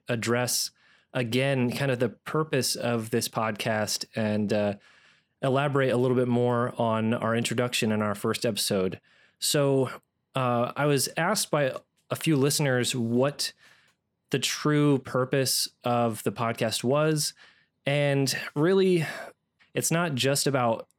address again kind of the purpose of this podcast and uh, elaborate a little bit more on our introduction and in our first episode. So, uh, I was asked by a few listeners what the true purpose of the podcast was. And really, it's not just about